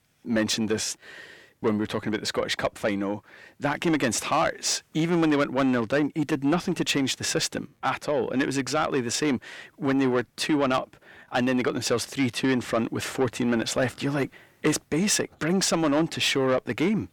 mentioned this when we were talking about the Scottish Cup final. That game against Hearts, even when they went 1 0 down, he did nothing to change the system at all. And it was exactly the same when they were 2 1 up and then they got themselves 3 2 in front with 14 minutes left. You're like, it's basic. Bring someone on to shore up the game.